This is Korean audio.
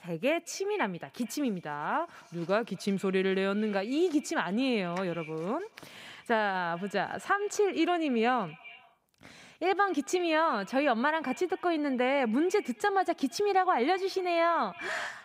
침이 랍니다 기침입니다. 누가 기침 소리를 내었는가? 이 기침 아니에요, 여러분. 자, 보자. 371원이면 1번 기침이요. 저희 엄마랑 같이 듣고 있는데, 문제 듣자마자 기침이라고 알려주시네요.